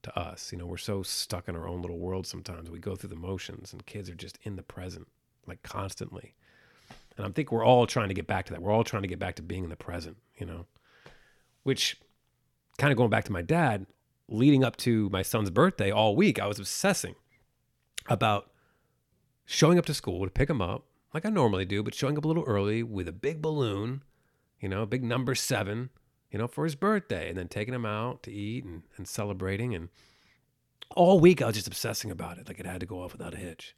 to us, you know. We're so stuck in our own little world sometimes. We go through the motions and kids are just in the present like constantly. And I think we're all trying to get back to that. We're all trying to get back to being in the present, you know. Which Kind of going back to my dad, leading up to my son's birthday all week, I was obsessing about showing up to school to pick him up, like I normally do, but showing up a little early with a big balloon, you know, big number seven, you know, for his birthday and then taking him out to eat and, and celebrating. And all week, I was just obsessing about it, like it had to go off without a hitch.